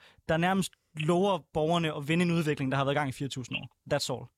der nærmest lover borgerne at vinde en udvikling der har været i gang i 4000 år. That's all.